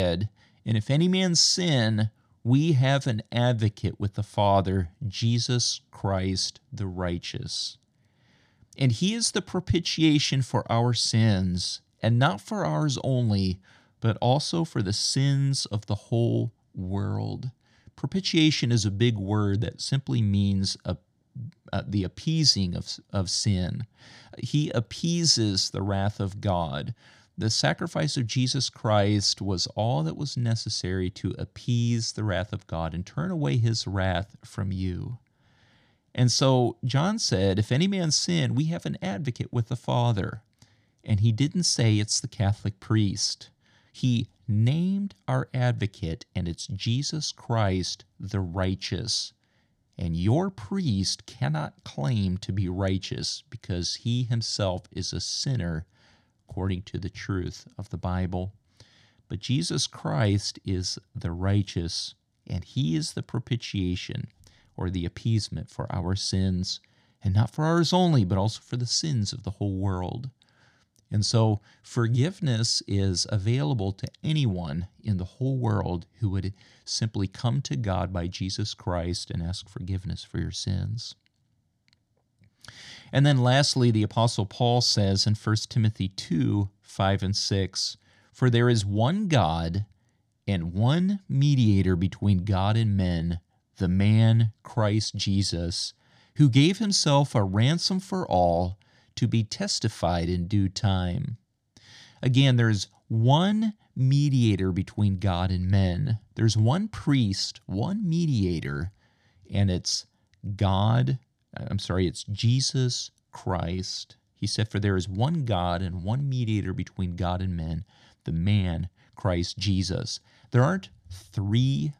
"And if any man sin, we have an advocate with the Father, Jesus Christ the righteous, and he is the propitiation for our sins, and not for ours only, but also for the sins of the whole world." Propitiation is a big word that simply means a uh, the appeasing of, of sin. He appeases the wrath of God. The sacrifice of Jesus Christ was all that was necessary to appease the wrath of God and turn away his wrath from you. And so John said, If any man sin, we have an advocate with the Father. And he didn't say it's the Catholic priest, he named our advocate, and it's Jesus Christ, the righteous. And your priest cannot claim to be righteous because he himself is a sinner, according to the truth of the Bible. But Jesus Christ is the righteous, and he is the propitiation or the appeasement for our sins, and not for ours only, but also for the sins of the whole world. And so forgiveness is available to anyone in the whole world who would simply come to God by Jesus Christ and ask forgiveness for your sins. And then, lastly, the Apostle Paul says in 1 Timothy 2 5 and 6 For there is one God and one mediator between God and men, the man Christ Jesus, who gave himself a ransom for all. To be testified in due time. Again, there's one mediator between God and men. There's one priest, one mediator, and it's God, I'm sorry, it's Jesus Christ. He said, For there is one God and one mediator between God and men, the man, Christ Jesus. There aren't three